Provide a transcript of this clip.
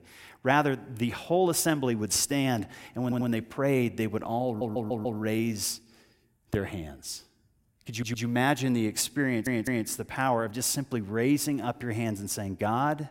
Rather, the whole assembly would stand, and when they prayed, they would all raise their hands. Could you imagine the experience, the power of just simply raising up your hands and saying, God,